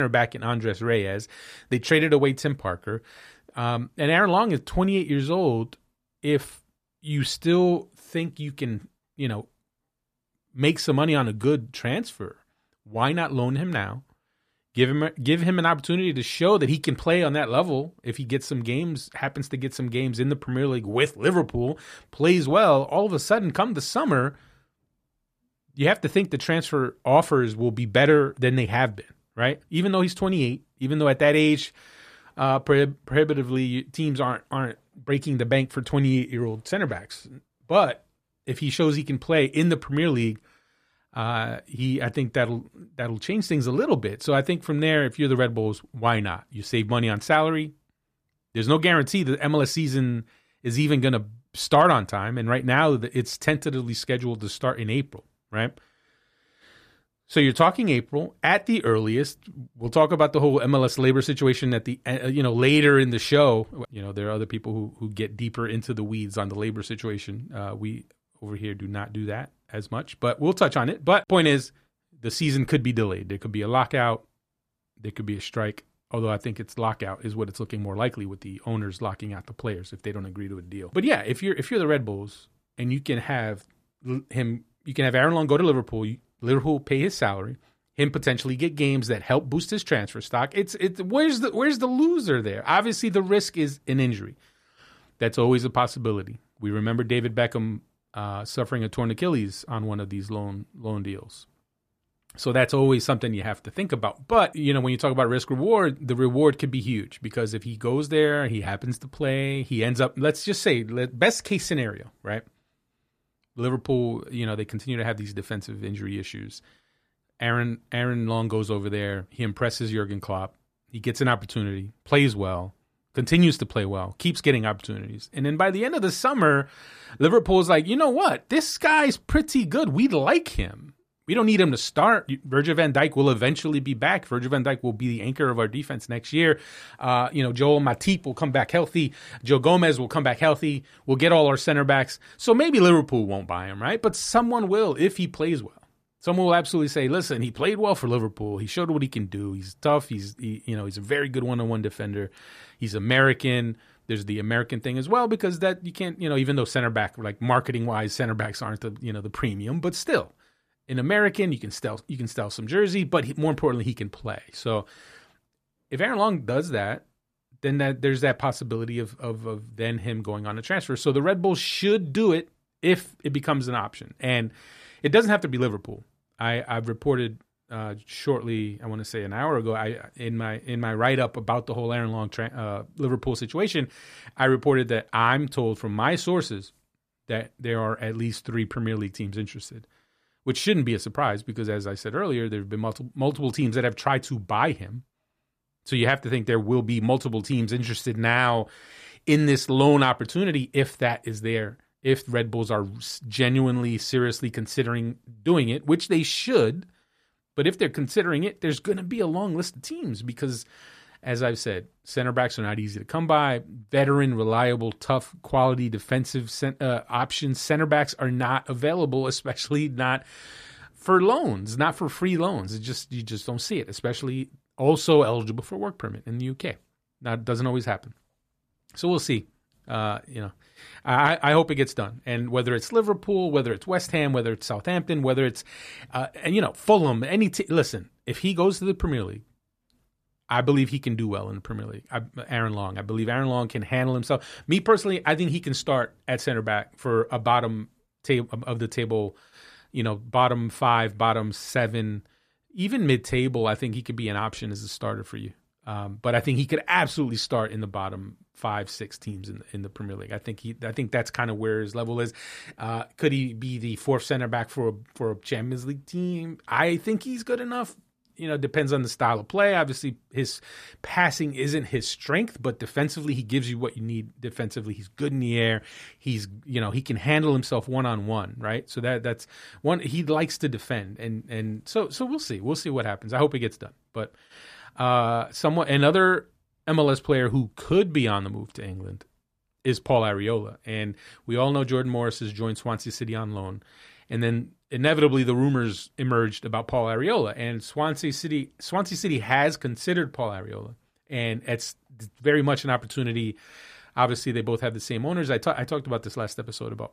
back in Andres Reyes. They traded away Tim Parker, um, and Aaron Long is twenty eight years old. If you still think you can, you know, make some money on a good transfer, why not loan him now? Give him, give him an opportunity to show that he can play on that level if he gets some games, happens to get some games in the Premier League with Liverpool, plays well. All of a sudden, come the summer, you have to think the transfer offers will be better than they have been, right? Even though he's 28, even though at that age, uh, prohib- prohibitively, teams aren't, aren't breaking the bank for 28 year old center backs. But if he shows he can play in the Premier League, uh, he, I think that'll that'll change things a little bit. So I think from there, if you're the Red Bulls, why not? You save money on salary. There's no guarantee the MLS season is even going to start on time. And right now, the, it's tentatively scheduled to start in April, right? So you're talking April at the earliest. We'll talk about the whole MLS labor situation at the uh, you know later in the show. You know, there are other people who who get deeper into the weeds on the labor situation. Uh, we over here do not do that as much, but we'll touch on it. But point is the season could be delayed. There could be a lockout. There could be a strike. Although I think it's lockout is what it's looking more likely with the owners locking out the players if they don't agree to a deal. But yeah, if you're if you're the Red Bulls and you can have him you can have Aaron Long go to Liverpool. You, Liverpool pay his salary, him potentially get games that help boost his transfer stock. It's it's where's the where's the loser there? Obviously the risk is an injury. That's always a possibility. We remember David Beckham uh, suffering a torn Achilles on one of these loan loan deals, so that's always something you have to think about. But you know, when you talk about risk reward, the reward can be huge because if he goes there, he happens to play, he ends up. Let's just say best case scenario, right? Liverpool, you know, they continue to have these defensive injury issues. Aaron Aaron Long goes over there, he impresses Jurgen Klopp, he gets an opportunity, plays well. Continues to play well, keeps getting opportunities. And then by the end of the summer, Liverpool is like, you know what? This guy's pretty good. We'd like him. We don't need him to start. Virgil van Dijk will eventually be back. Virgil van Dijk will be the anchor of our defense next year. Uh, you know, Joel Matip will come back healthy. Joe Gomez will come back healthy. We'll get all our center backs. So maybe Liverpool won't buy him, right? But someone will if he plays well. Someone will absolutely say, listen, he played well for Liverpool. He showed what he can do. He's tough. He's, he, you know, he's a very good one-on-one defender. He's American. There's the American thing as well, because that you can't, you know, even though center back, like marketing wise, center backs aren't the, you know, the premium, but still in American, you can sell, you can sell some Jersey, but he, more importantly, he can play. So if Aaron Long does that, then that there's that possibility of, of, of then him going on a transfer. So the Red Bulls should do it if it becomes an option and it doesn't have to be Liverpool. I, I've reported uh, shortly. I want to say an hour ago. I in my in my write up about the whole Aaron Long uh, Liverpool situation, I reported that I'm told from my sources that there are at least three Premier League teams interested, which shouldn't be a surprise because as I said earlier, there have been multiple, multiple teams that have tried to buy him. So you have to think there will be multiple teams interested now in this loan opportunity if that is there if red bulls are genuinely seriously considering doing it which they should but if they're considering it there's going to be a long list of teams because as i've said center backs are not easy to come by veteran reliable tough quality defensive sen- uh, options center backs are not available especially not for loans not for free loans it's just you just don't see it especially also eligible for work permit in the uk that doesn't always happen so we'll see uh, you know, I, I hope it gets done. And whether it's Liverpool, whether it's West Ham, whether it's Southampton, whether it's, uh, and you know Fulham. Any t- listen, if he goes to the Premier League, I believe he can do well in the Premier League. I, Aaron Long, I believe Aaron Long can handle himself. Me personally, I think he can start at center back for a bottom table of the table. You know, bottom five, bottom seven, even mid table. I think he could be an option as a starter for you. Um, but I think he could absolutely start in the bottom five six teams in, in the premier league i think he i think that's kind of where his level is uh could he be the fourth center back for a, for a champions league team i think he's good enough you know depends on the style of play obviously his passing isn't his strength but defensively he gives you what you need defensively he's good in the air he's you know he can handle himself one-on-one right so that that's one he likes to defend and and so so we'll see we'll see what happens i hope he gets done but uh someone another MLS player who could be on the move to England is Paul Ariola. and we all know Jordan Morris has joined Swansea City on loan, and then inevitably the rumors emerged about Paul Ariola. and Swansea City. Swansea City has considered Paul Ariola. and it's very much an opportunity. Obviously, they both have the same owners. I, t- I talked about this last episode